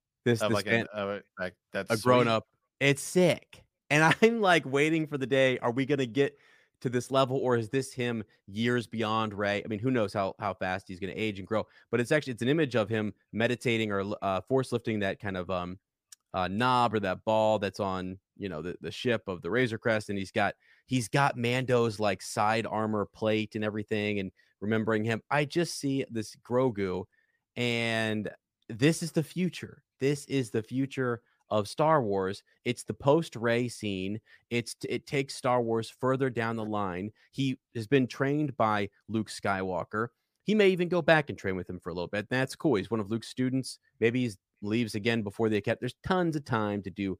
This, this like a, fan, a, like that's a grown up. It's sick. And I'm like waiting for the day. Are we gonna get to this level, or is this him years beyond Ray? I mean, who knows how how fast he's gonna age and grow? But it's actually it's an image of him meditating or uh, force lifting that kind of um uh, knob or that ball that's on you know the, the ship of the Razor Crest, and he's got he's got Mando's like side armor plate and everything. And remembering him, I just see this Grogu, and this is the future. This is the future. Of Star Wars. It's the post Ray scene. It's It takes Star Wars further down the line. He has been trained by Luke Skywalker. He may even go back and train with him for a little bit. That's cool. He's one of Luke's students. Maybe he leaves again before they get... There's tons of time to do